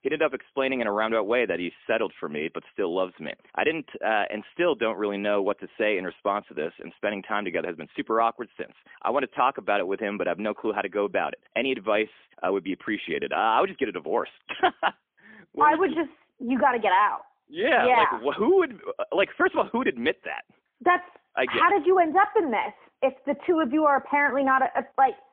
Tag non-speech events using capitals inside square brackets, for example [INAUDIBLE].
He ended up explaining in a roundabout way that he settled for me, but still loves me. I didn't, uh, and still don't really know. Know what to say in response to this and spending time together has been super awkward since. I want to talk about it with him, but I have no clue how to go about it. Any advice uh, would be appreciated. Uh, I would just get a divorce. [LAUGHS] I would, would you? just, you gotta get out. Yeah. yeah. Like, wh- who would, like, first of all, who would admit that? That's, I guess. how did you end up in this if the two of you are apparently not, a, if, like,